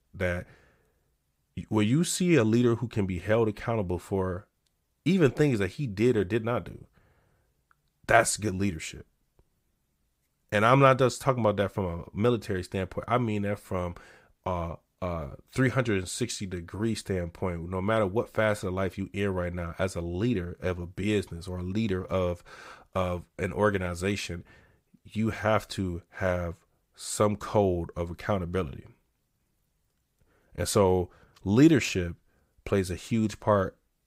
That when you see a leader who can be held accountable for even things that he did or did not do, that's good leadership. And I'm not just talking about that from a military standpoint, I mean that from a uh, uh, 360 degree standpoint, no matter what facet of life you in right now, as a leader of a business or a leader of of an organization, you have to have some code of accountability. And so leadership plays a huge part